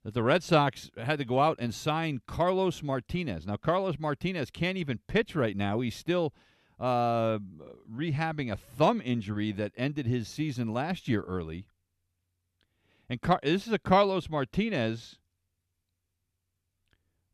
that the Red Sox had to go out and sign Carlos Martinez. Now, Carlos Martinez can't even pitch right now. He's still uh, rehabbing a thumb injury that ended his season last year early. And Car- this is a Carlos Martinez...